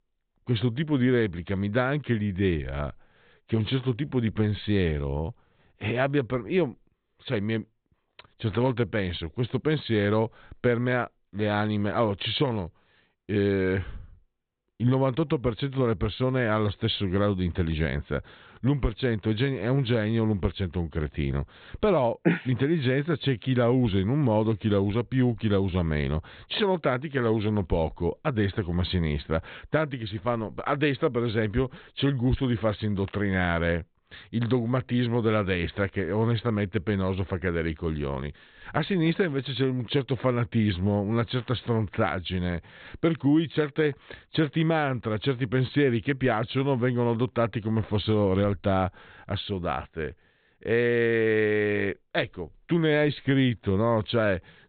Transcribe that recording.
questo tipo di replica mi dà anche l'idea che un certo tipo di pensiero e abbia per me io sai mie... certe volte penso questo pensiero per me le anime allora ci sono eh Il 98% delle persone ha lo stesso grado di intelligenza, l'1% è un genio, l'1% è un cretino. Però l'intelligenza c'è chi la usa in un modo, chi la usa più, chi la usa meno. Ci sono tanti che la usano poco, a destra come a sinistra, tanti che si fanno. a destra, per esempio, c'è il gusto di farsi indottrinare. Il dogmatismo della destra che onestamente penoso fa cadere i coglioni. A sinistra invece c'è un certo fanatismo, una certa stronzaggine, per cui certe, certi mantra, certi pensieri che piacciono vengono adottati come fossero realtà assodate. E... Ecco, tu ne hai scritto, no? Cioè,